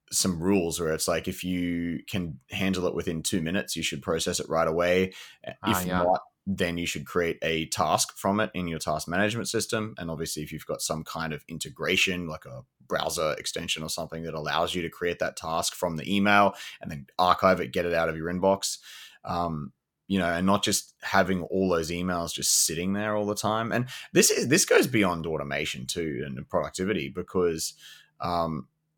some rules where it's like if you can handle it within 2 minutes you should process it right away uh, if yeah. not then you should create a task from it in your task management system. And obviously, if you've got some kind of integration, like a browser extension or something that allows you to create that task from the email and then archive it, get it out of your inbox, um, you know, and not just having all those emails just sitting there all the time. And this is this goes beyond automation too and productivity because, um,